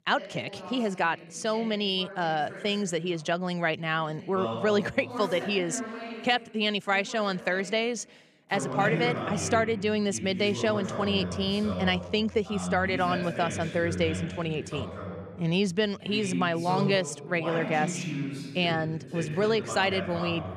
Outkick. He has got so many uh, things that he is juggling right now, and we're really grateful that he has kept the Annie Fry Show on Thursdays as a part of it. I started doing this midday show in 2018, and I think that he started on with us on Thursdays in 2018. And he's been he's my longest regular guest, and was really excited when we.